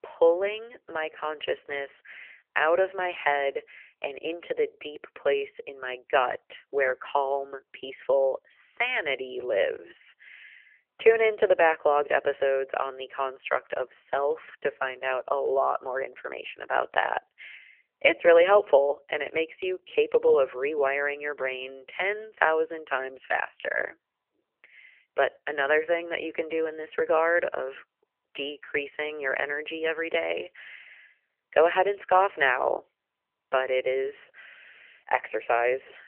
pulling my consciousness out of my head and into the deep place in my gut where calm, peaceful, sanity lives. Tune into the backlogged episodes on the construct of self to find out a lot more information about that. It's really helpful and it makes you capable of rewiring your brain 10,000 times faster. But another thing that you can do in this regard of decreasing your energy every day, go ahead and scoff now. But it is exercise.